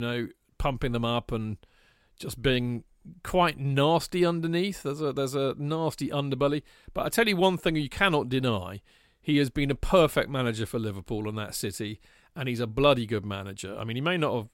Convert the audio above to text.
know, pumping them up and just being quite nasty underneath. There's a there's a nasty underbelly. But I tell you one thing you cannot deny: he has been a perfect manager for Liverpool and that city. And he's a bloody good manager. I mean, he may not have